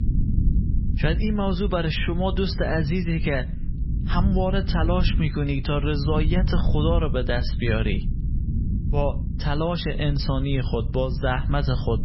شاید این موضوع برای شما دوست عزیزی که همواره تلاش میکنی تا رضایت خدا رو به دست بیاری با تلاش انسانی خود با زحمت خود